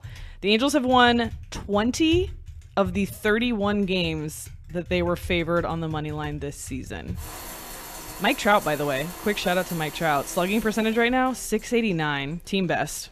The Angels have won 20 of the 31 games that they were favored on the money line this season. Mike Trout, by the way, quick shout out to Mike Trout. Slugging percentage right now 689, team best